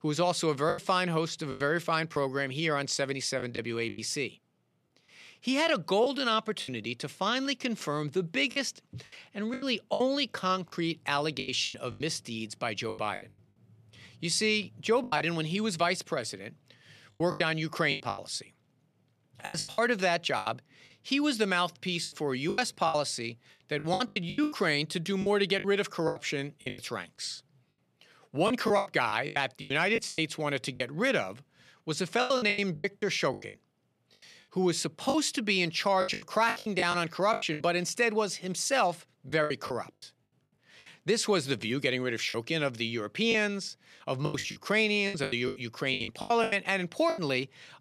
who is also a very fine host of a very fine program here on 77 WABC. He had a golden opportunity to finally confirm the biggest and really only concrete allegation of misdeeds by Joe Biden. You see, Joe Biden when he was vice president worked on Ukraine policy. As part of that job, he was the mouthpiece for US policy that wanted Ukraine to do more to get rid of corruption in its ranks. One corrupt guy that the United States wanted to get rid of was a fellow named Victor Shokin. Who was supposed to be in charge of cracking down on corruption, but instead was himself very corrupt. This was the view, getting rid of Shokin, of the Europeans, of most Ukrainians, of the U- Ukrainian parliament, and importantly,